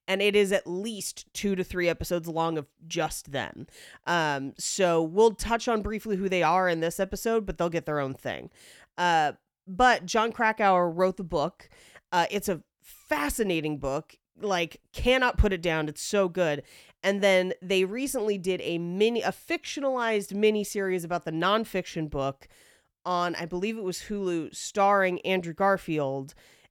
and it is at least two to three episodes long of just them. Um, so we'll touch on briefly who they are in this episode, but they'll get their own thing. Uh, but John Krakauer wrote the book, uh, it's a fascinating book. Like, cannot put it down. It's so good. And then they recently did a mini, a fictionalized mini series about the nonfiction book on, I believe it was Hulu, starring Andrew Garfield